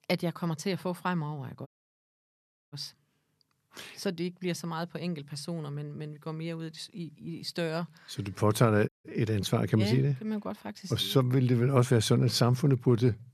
at jeg kommer til at få fremover, ikke også? så det ikke bliver så meget på enkelte personer, men, men går mere ud i, i større. Så du påtager dig et ansvar, kan man ja, sige det? det man godt faktisk Og så vil det vel også være sådan, at samfundet burde